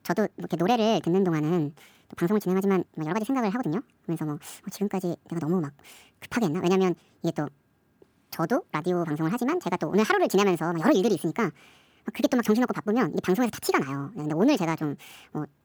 저도 뭐 이렇게 노래를 듣는 동안은 또 방송을 진행하지만 막 여러 가지 생각을 하거든요. 그러면서 뭐 어, 지금까지 내가 너무 막 급하게 했나? 왜냐하면 이게 또 저도 라디오 방송을 하지만 제가 또 오늘 하루를 지내면서 막 여러 일들이 있으니까 그게 또막 정신없고 바쁘면 이게 방송에서 다 티가 나요. 네, 근데 오늘 제가 좀뭐